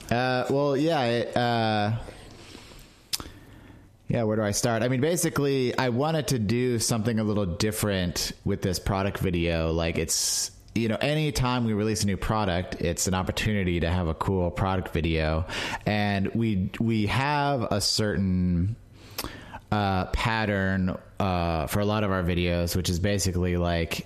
well yeah, it, uh, yeah, where do I start? I mean basically I wanted to do something a little different with this product video. Like it's you know, any time we release a new product, it's an opportunity to have a cool product video. And we we have a certain uh pattern uh for a lot of our videos, which is basically like